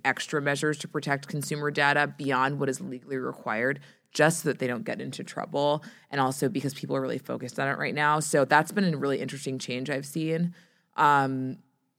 extra measures to protect consumer data beyond what is legally required just so that they don't get into trouble, and also because people are really focused on it right now. So that's been a really interesting change I've seen. Um,